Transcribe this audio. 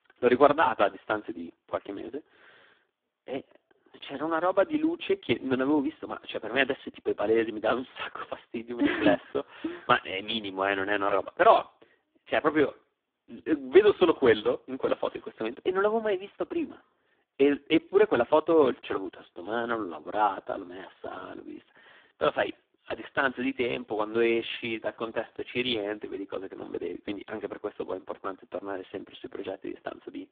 l'ho riguardata a distanza di qualche mese e c'era una roba di luce che non avevo visto ma, cioè per me adesso è tipo i palesi mi dà un sacco fastidio un riflesso ma è minimo eh, non è una roba però c'è cioè, proprio Vedo solo quello in quella foto in questo momento e non l'avevo mai visto prima. E, eppure, quella foto ce l'ho avuta sotto mano, l'ho lavorata, l'ho messa, l'ho vista. Però, sai, a distanza di tempo, quando esci dal contesto ci rientri, vedi cose che non vedevi. Quindi, anche per questo, poi è importante tornare sempre sui progetti a distanza di